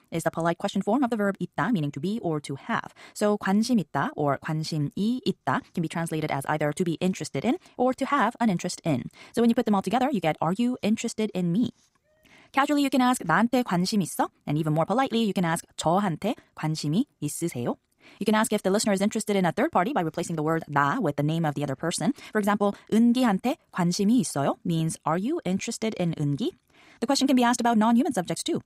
is the polite question form of the verb itta meaning to be or to have so gwansimitta or gwansim-i itta can be translated as either to be interested in or to have an interest in so when you put them all together you get are you interested in me Casually, you can ask, 나한테 관심 있어? And even more politely, you can ask, 저한테 관심이 있으세요? You can ask if the listener is interested in a third party by replacing the word 나 with the name of the other person. For example, 은기한테 관심이 있어요 means, are you interested in 은기? The question can be asked about non-human subjects too.